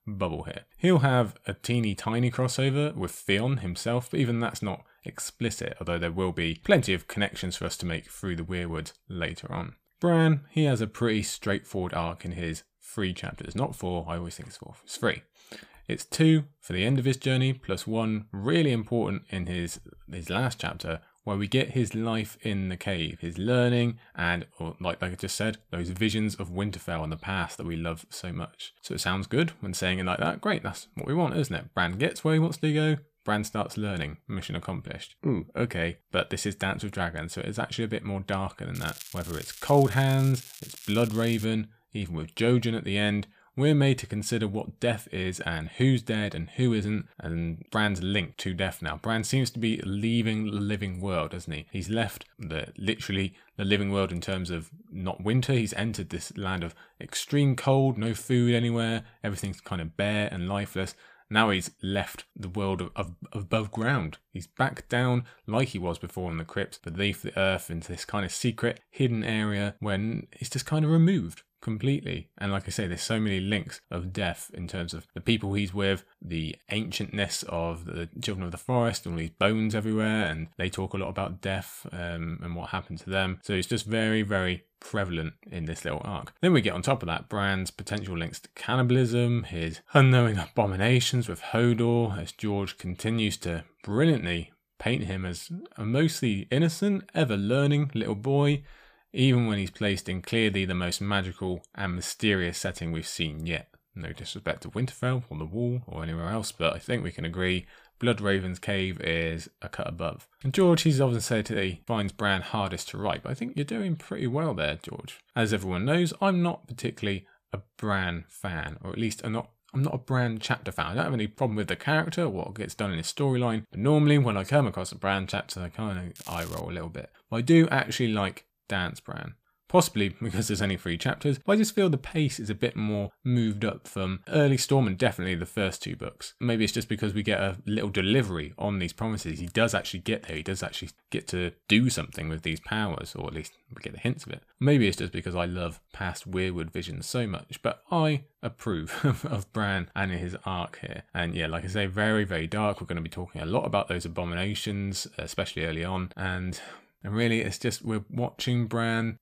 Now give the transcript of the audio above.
bubble here. He'll have a teeny tiny crossover with Theon himself, but even that's not explicit, although there will be plenty of connections for us to make through the Weirwoods later on. Bran, he has a pretty straightforward arc in his three chapters, not four, I always think it's four, it's three. It's two for the end of his journey, plus one really important in his his last chapter, where we get his life in the cave, his learning, and or like, like I just said, those visions of Winterfell in the past that we love so much. So it sounds good when saying it like that. Great, that's what we want, isn't it? Bran gets where he wants to go. Bran starts learning. Mission accomplished. Ooh, okay, but this is Dance of Dragons, so it's actually a bit more darker than that. Whether it's Cold Hands, it's Blood Raven, even with Jojen at the end. We're made to consider what death is and who's dead and who isn't. And Bran's linked to death now. Bran seems to be leaving the living world, doesn't he? He's left the literally the living world in terms of not winter. He's entered this land of extreme cold, no food anywhere, everything's kind of bare and lifeless. Now he's left the world of, of above ground. He's back down like he was before in the crypts, but beneath the earth into this kind of secret, hidden area when it's just kind of removed. Completely. And like I say, there's so many links of death in terms of the people he's with, the ancientness of the children of the forest, and all these bones everywhere. And they talk a lot about death um, and what happened to them. So it's just very, very prevalent in this little arc. Then we get on top of that, Brand's potential links to cannibalism, his unknowing abominations with Hodor, as George continues to brilliantly paint him as a mostly innocent, ever learning little boy. Even when he's placed in clearly the most magical and mysterious setting we've seen yet. No disrespect to Winterfell or the wall or anywhere else, but I think we can agree Blood Raven's Cave is a cut above. And George, he's often said today, finds Bran hardest to write, but I think you're doing pretty well there, George. As everyone knows, I'm not particularly a Bran fan, or at least I'm not i'm not a Bran chapter fan. I don't have any problem with the character, or what gets done in his storyline, but normally when I come across a Bran chapter, I kind of eye roll a little bit. But I do actually like. Dance Bran, possibly because there's only three chapters, but I just feel the pace is a bit more moved up from *Early Storm* and definitely the first two books. Maybe it's just because we get a little delivery on these promises. He does actually get there. He does actually get to do something with these powers, or at least we get the hints of it. Maybe it's just because I love *Past Weirwood* visions so much, but I approve of Bran and his arc here. And yeah, like I say, very very dark. We're going to be talking a lot about those abominations, especially early on, and and really it's just we're watching bran